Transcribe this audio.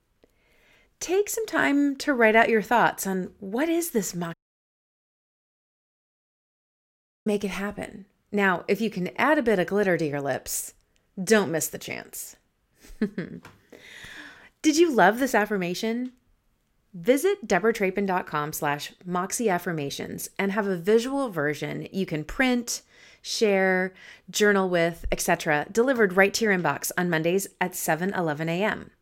Take some time to write out your thoughts on what is this moxie make it happen? Now, if you can add a bit of glitter to your lips, don't miss the chance. Did you love this affirmation? Visit debortrapin.com slash moxieaffirmations and have a visual version you can print, share, journal with, etc. delivered right to your inbox on Mondays at 7-11 a.m.